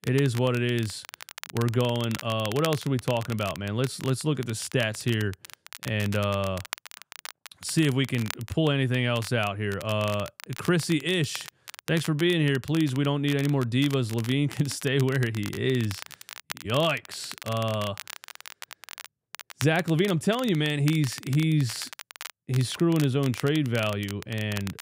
It is what it is. We're going. Uh, what else are we talking about, man? Let's let's look at the stats here and uh, see if we can pull anything else out here. Uh, Chrissy Ish, thanks for being here. Please, we don't need any more divas. Levine can stay where he is. Yikes, uh, Zach Levine. I'm telling you, man. He's he's he's screwing his own trade value, and